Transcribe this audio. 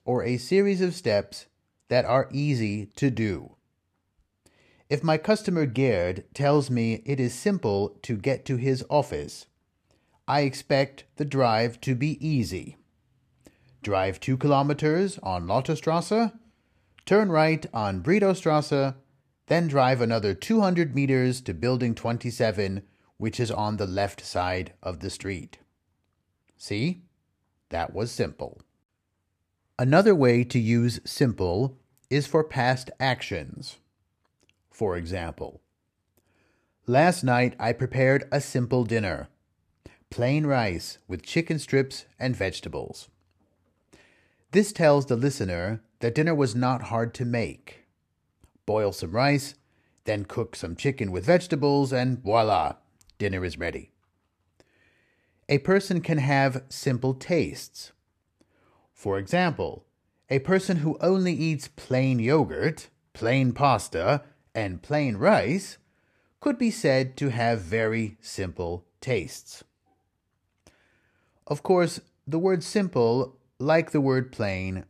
or a series of steps that are easy to do if my customer gerd tells me it is simple to get to his office i expect the drive to be easy drive two kilometers on Lauterstrasse, turn right on Strasse, then drive another 200 meters to building 27 which is on the left side of the street see that was simple. Another way to use simple is for past actions. For example, Last night I prepared a simple dinner. Plain rice with chicken strips and vegetables. This tells the listener that dinner was not hard to make. Boil some rice, then cook some chicken with vegetables, and voila, dinner is ready. A person can have simple tastes. For example, a person who only eats plain yogurt, plain pasta, and plain rice could be said to have very simple tastes. Of course, the word simple, like the word plain,